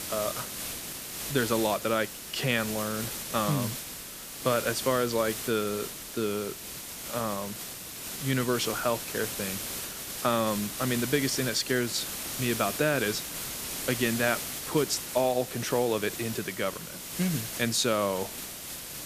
there's a lot that I can learn um mm but as far as like the the um universal healthcare thing um i mean the biggest thing that scares me about that is again that puts all control of it into the government mm-hmm. and so